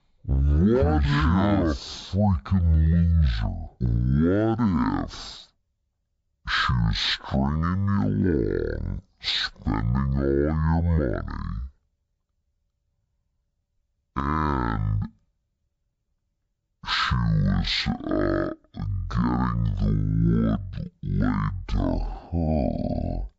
What if, you're a freaking loser. What if she was stringing you along, spending all your money, and she was uh, getting the wood laid to her.